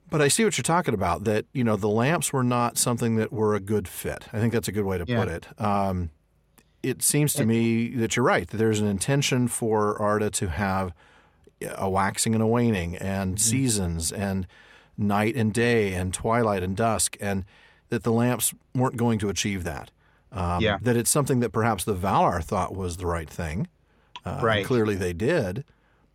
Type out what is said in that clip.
But I see what you're talking about. That you know the lamps were not something that were a good fit. I think that's a good way to yeah. put it. Um, it seems to it's... me that you're right. That there's an intention for Arda to have a waxing and a waning, and mm-hmm. seasons, and night and day, and twilight and dusk, and that the lamps weren't going to achieve that. Um, yeah, that it's something that perhaps the Valar thought was the right thing. Uh, right. Clearly, yeah. they did,